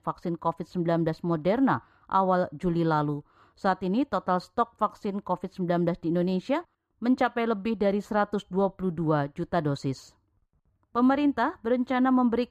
(Vaksin COVID-19 Moderna) awal Juli lalu. Saat ini, total stok vaksin COVID-19 di Indonesia mencapai lebih dari 122 juta dosis. Pemerintah berencana